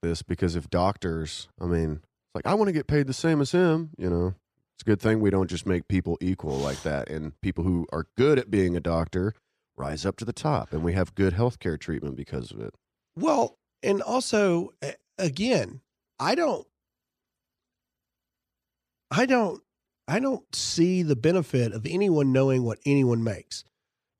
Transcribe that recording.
this because if doctors, I mean, it's like, I want to get paid the same as him, you know? It's a good thing we don't just make people equal like that. And people who are good at being a doctor rise up to the top and we have good healthcare treatment because of it. Well, and also, again, I don't, I don't, I don't see the benefit of anyone knowing what anyone makes,